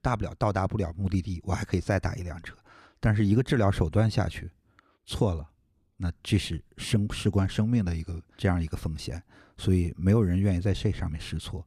大不了到达不了目的地，我还可以再打一辆车。但是一个治疗手段下去错了。那这是生事关生命的一个这样一个风险，所以没有人愿意在这上面试错